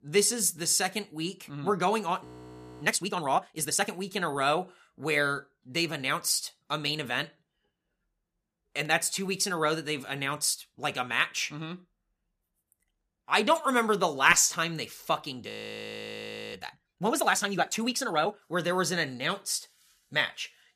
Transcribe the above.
this is the second week mm-hmm. we're going on? Next week on Raw is the second week in a row where they've announced a main event. And that's two weeks in a row that they've announced, like, a match. Mm-hmm. I don't remember the last time they fucking did that. When was the last time you got two weeks in a row where there was an announced match?